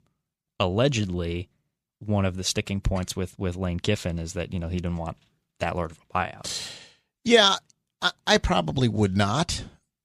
allegedly one of the sticking points with, with Lane Kiffin is that, you know, he didn't want that Lord of a buyout. Yeah, I, I probably would not.